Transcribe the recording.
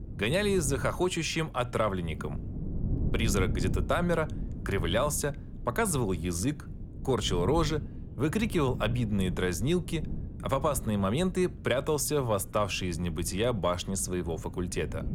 гонялись за хохочущим отравленником. Призрак где-то тамера кривлялся, показывал язык, корчил рожи, выкрикивал обидные дразнилки, а в опасные моменты прятался в оставшие из небытия башни своего факультета –